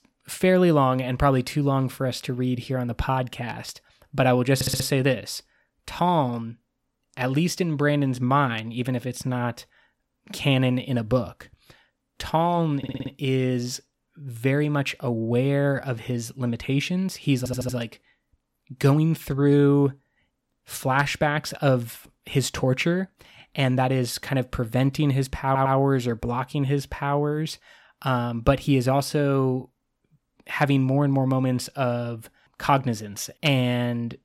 fairly long and probably too long for us to read here on the podcast, but I will just say this Taln, at least in Brandon's mind, even if it's not canon in a book. Talm is very much aware of his limitations. He's like going through flashbacks of his torture, and that is kind of preventing his powers or blocking his powers. Um, but he is also having more and more moments of cognizance, and